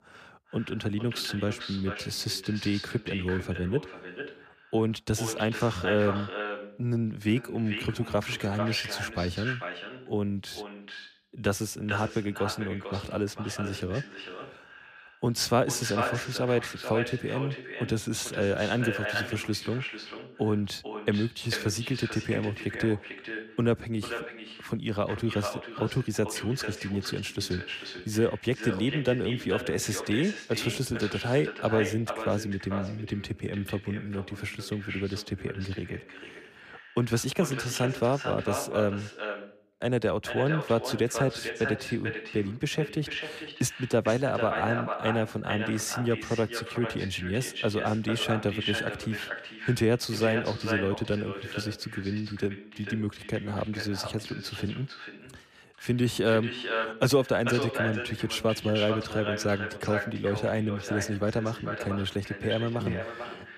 und unter Linux zum Beispiel mit Systemd Crypt Enroll verwendet. Und das ist einfach. Ähm, einen Weg, um kryptografische Geheimnisse zu speichern, und das ist in Hardware gegossen und macht alles ein bisschen sicherer. Und zwar ist es eine Forschungsarbeit, Foul-TPM, und das ist ein Angriff auf diese Verschlüsselung und ermöglicht es versiegelte TPM-Objekte unabhängig von ihrer Autorisi- Autorisationsrichtlinie zu entschlüsseln. Diese Objekte leben dann irgendwie auf der SSD als verschlüsselte Datei, aber sind quasi mit dem, mit dem TPM verbunden und die Verschlüsselung wird über das TPM geregelt. Und was ich ganz interessant war, war, dass ähm, einer der Autoren war zu der Zeit bei der TU Berlin beschäftigt, ist mittlerweile aber einer von AMD's Senior Product Security Engineers. Also AMD scheint da wirklich aktiv hinterher zu sein, auch diese Leute dann irgendwie für sich zu gewinnen, die die, die Möglichkeiten haben, diese Sicherheitslücken zu finden. Finde ich. Ähm, also, auf der einen Seite kann man natürlich jetzt Schwarzmalerei betreiben und sagen, die kaufen die Leute ein, damit sie das nicht weitermachen und keine schlechte PR mehr machen. Mhm.